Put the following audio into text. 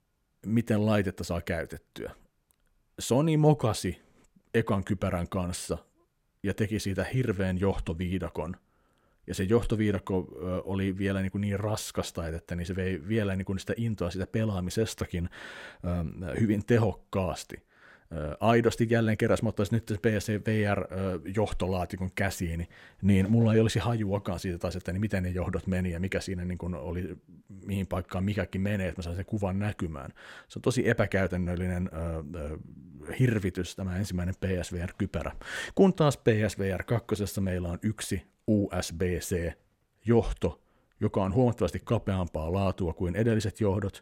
miten laitetta saa käytettyä. Sony mokasi ekan kypärän kanssa ja teki siitä hirveän johtoviidakon. Ja se johtoviidakko oli vielä niin, niin raskasta, että niin se vei vielä niin sitä intoa sitä pelaamisestakin hyvin tehokkaasti. Aidosti jälleen kerran, mutta jos nyt vr johtolaatikon käsiin, niin mulla ei olisi hajuakaan siitä taas, että miten ne johdot meni ja mikä siinä niin oli, mihin paikkaan mikäkin menee, että mä saan sen kuvan näkymään. Se on tosi epäkäytännöllinen hirvitys tämä ensimmäinen PSVR kypärä kun taas PSVR 2:ssa meillä on yksi USB-C johto joka on huomattavasti kapeampaa laatua kuin edelliset johdot,